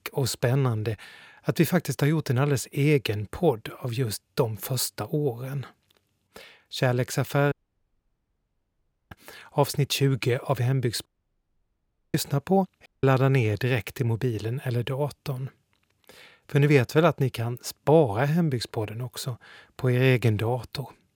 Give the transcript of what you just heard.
och spännande att vi faktiskt har gjort en alldeles egen podd av just de första åren. Kärleksaffärer avsnitt 20 av Hembygdspodden lyssna på eller ladda ner direkt i mobilen eller datorn. För ni vet väl att ni kan spara Hembygdspodden också på er egen dator?